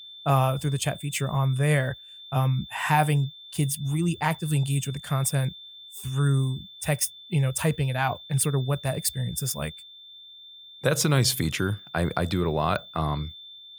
through the chat feature on there, um, having kids really actively engage with the content through text, you know, typing it out and sort of what that experience is like. That's a nice feature. I, I do it a lot. Um,